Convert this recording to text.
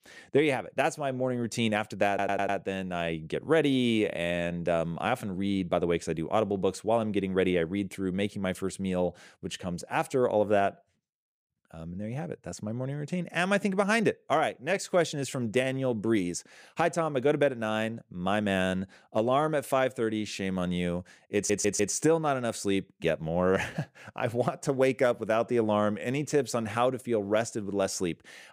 there you have it. that's my morning routine. after that, then i get ready and um, i often read. By the way, because I do Audible books while I'm getting ready, I read through making my first meal, which comes after all of that. Um, and there you have it. That's my morning routine. Am I thinking behind it? All right, next question is from Daniel Breeze. Hi, Tom, I go to bed at nine, my man. Alarm at 5.30, shame on you. It's still not enough sleep, get more. I want to wake up without the alarm. Any tips on how to feel rested with less sleep?